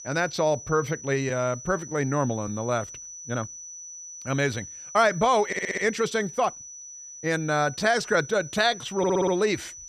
and that's all perfectly uh, perfectly normal in the left. You know, amazing. All right, Bo. Interesting thought in uh, tax uh, tax relief.